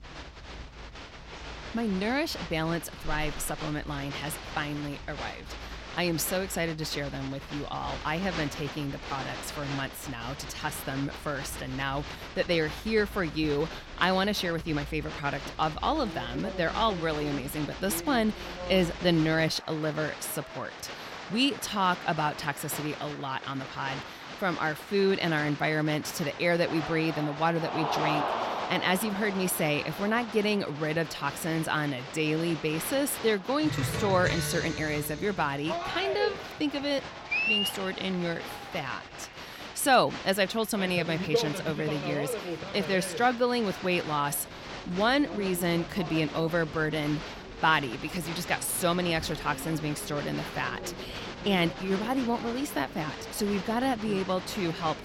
My Nourish, Balance, Thrive supplement line has finally arrived. I am so excited to share them with you all. I have been taking the products for months now to test them first. And now that they are here for you, I wanna share with you my favorite product of all of them. They're all really amazing, but this one is the Nourish Liver Support. We talk about toxicity a lot on the pod, from our food and our environment to the air that we breathe and the water that we drink. And as you've heard me say, if we're not getting rid of toxins on a daily basis, they're going to store in certain areas of your body. Kind of think of it being stored in your fat. So, as I've told so many of my patients over the years, if they're struggling with weight loss, one reason could be an overburdened Body, because you've just got so many extra toxins being stored in the fat, and your body won't release that fat. So, we've got to be able to help